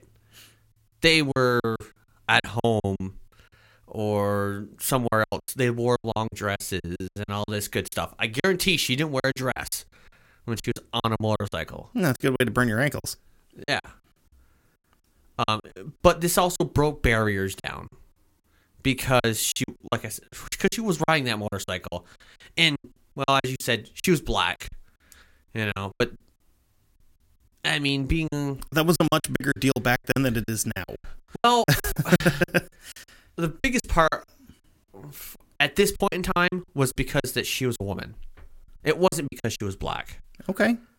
They were at home. Or somewhere else. They wore long dresses and all this good stuff. I guarantee she didn't wear a dress when she was on a motorcycle. That's a good way to burn your ankles. Yeah. Um, but this also broke barriers down because she, like I said, cause she was riding that motorcycle. And, well, as you said, she was black. You know, but I mean, being. That was a much bigger deal back then than it is now. Well. the biggest part f- at this point in time was because that she was a woman it wasn't because she was black okay